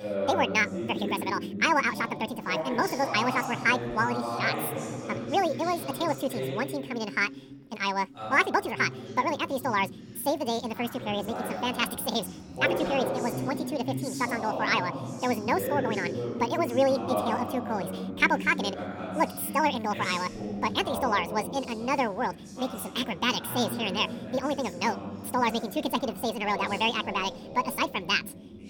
they were not very aggressive at all iowa outshot them 13 to 5 and most of those iowa shots were high quality shots um, really it was a tale of two teams one team coming in hot in iowa well actually both teams were hot but really anthony stolars saved the day in the first two periods making some fantastic saves after two periods it was 22 to 15 shots on goal for iowa there was no score going on but it was really a tale of two coolies. Kapo kapokakinen looked stellar in goal for iowa but anthony stolars was in another world making some acrobatic saves here and there the only thing of note stolars making two consecutive saves in a row that were very acrobatic but aside from that